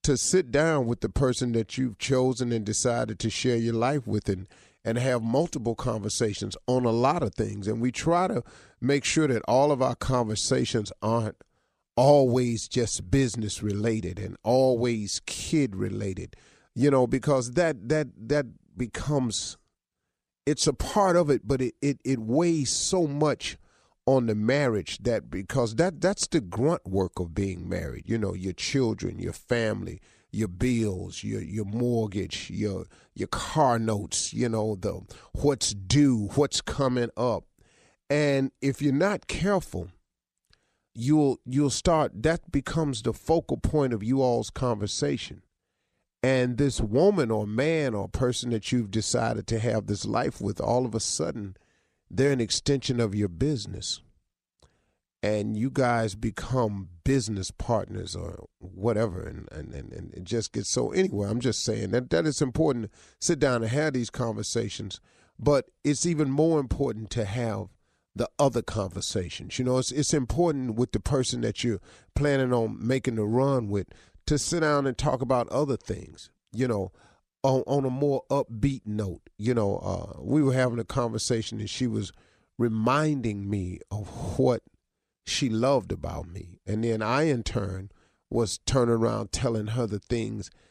to sit down with the person that you've chosen and decided to share your life with and, and have multiple conversations on a lot of things. And we try to make sure that all of our conversations aren't always just business related and always kid related. You know, because that that that becomes it's a part of it, but it, it, it weighs so much on the marriage that because that that's the grunt work of being married, you know, your children, your family your bills your your mortgage your your car notes you know the what's due what's coming up and if you're not careful you'll you'll start that becomes the focal point of you all's conversation and this woman or man or person that you've decided to have this life with all of a sudden they're an extension of your business and you guys become business partners or whatever, and and, and, and it just gets so. Anyway, I'm just saying that, that it's important to sit down and have these conversations, but it's even more important to have the other conversations. You know, it's, it's important with the person that you're planning on making the run with to sit down and talk about other things, you know, on, on a more upbeat note. You know, uh, we were having a conversation and she was reminding me of what. She loved about me. And then I, in turn, was turning around telling her the things